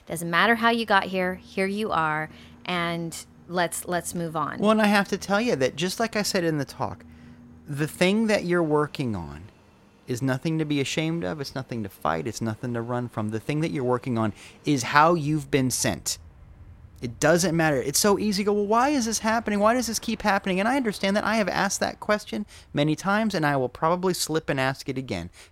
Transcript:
Doesn't matter how you got here, here you are. And let's let's move on. Well and I have to tell you that just like I said in the talk, the thing that you're working on is nothing to be ashamed of. It's nothing to fight. It's nothing to run from. The thing that you're working on is how you've been sent it doesn't matter it's so easy to go well why is this happening why does this keep happening and i understand that i have asked that question many times and i will probably slip and ask it again